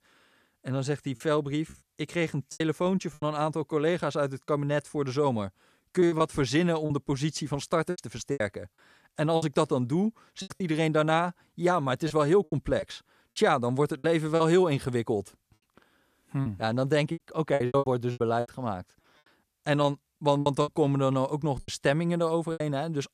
En dan zegt die vuilbrief. Ik kreeg een telefoontje van een aantal collega's uit het kabinet voor de zomer. Kun je wat verzinnen om de positie van starters te versterken? En als ik dat dan doe, zegt iedereen daarna: ja, maar het is wel heel complex. Tja, dan wordt het leven wel heel ingewikkeld. En hmm. ja, dan denk ik: oké, okay, zo wordt dus beleid gemaakt. En dan, want, want dan komen er nou ook nog de stemmingen eroverheen. Hè? Dus